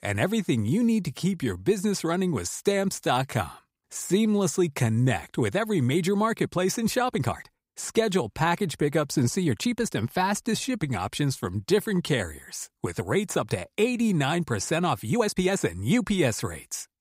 and everything you need to keep your business running with Stamps.com seamlessly connect with every major marketplace and shopping cart. Schedule package pickups and see your cheapest and fastest shipping options from different carriers. With rates up to 89% off USPS and UPS rates.